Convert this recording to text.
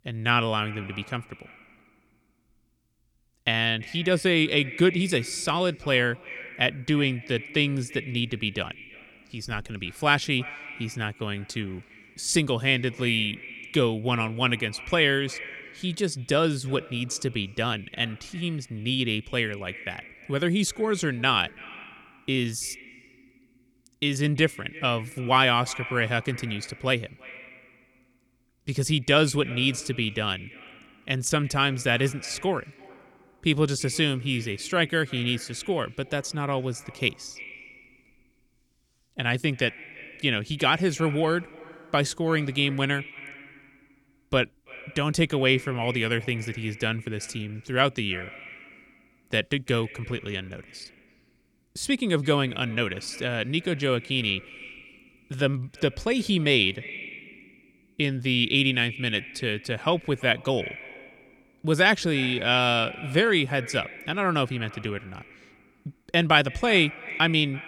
and not allowing them to be comfortable. And he does a a good he's a solid player at doing the things that need to be done. He's not going to be flashy, he's not going to single handedly go one on one against players he just does what needs to be done and teams need a player like that whether he scores or not is is indifferent of why oscar pereja continues to play him because he does what needs to be done and sometimes that isn't scoring people just assume he's a striker he needs to score but that's not always the case and i think that you know he got his reward by scoring the game winner but don't take away from all the other things that he's done for this team throughout the year that did go completely unnoticed speaking of going unnoticed uh, nico joachini the the play he made in the 89th minute to, to help with that goal was actually uh, very heads up and i don't know if he meant to do it or not and by the play i mean